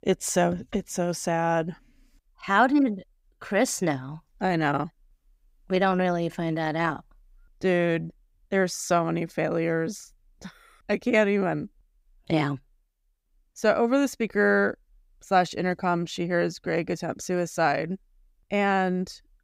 it's so it's so sad how did chris know i know we don't really find that out dude there's so many failures i can't even yeah. So over the speaker slash intercom, she hears Greg attempt suicide, and